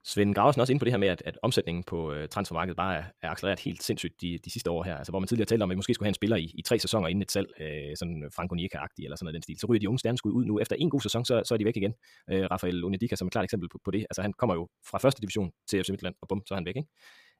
Svend Graversen også ind på det her med, at, at omsætningen på øh, transfermarkedet bare er, er, accelereret helt sindssygt de, de sidste år her. Altså, hvor man tidligere talte om, at vi måske skulle have en spiller i, i tre sæsoner inden et salg, øh, sådan sådan Franco nieka eller sådan noget den stil. Så ryger de unge stjerneskud ud nu. Efter en god sæson, så, så er de væk igen. Øh, Rafael Onyedika som et klart eksempel på, på, det. Altså, han kommer jo fra første division til FC Midtland, og bum, så er han væk, ikke?